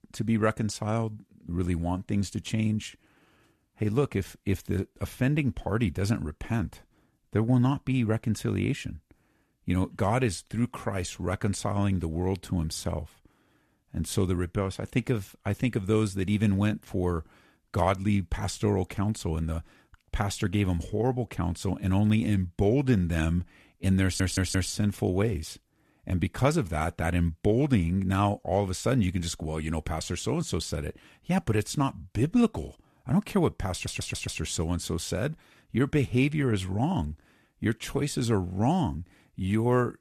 to be reconciled, really want things to change. hey, look, if, if the offending party doesn't repent, there will not be reconciliation you know god is through christ reconciling the world to himself and so the rebels i think of i think of those that even went for godly pastoral counsel and the pastor gave them horrible counsel and only emboldened them in their sinful ways and because of that that emboldening now all of a sudden you can just go well you know pastor so and so said it yeah but it's not biblical i don't care what pastor so and so said your behavior is wrong your choices are wrong. Your